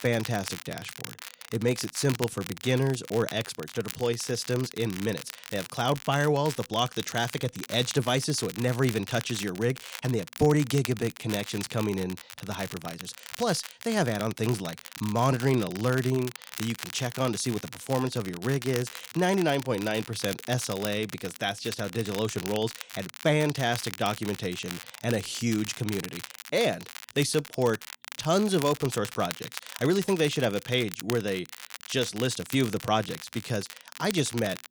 dashboard. It makes it simple for beginners or experts to deploy systems in minutes. They have cloud firewalls that block the traffic at the edge devices, so it never even touches your rig. And they have forty gigabit connections coming in to the hypervisors. Plus, they have add-on things like monitoring, alerting that you can check on to see what the performance of your rig is. Ninety-nine point nine percent SLA, because that's just how DigitalOcean rolls. And fantastic documentation and a huge community. And they support tons of open source projects. I really think they should have a page where they just list a few of the projects because I just met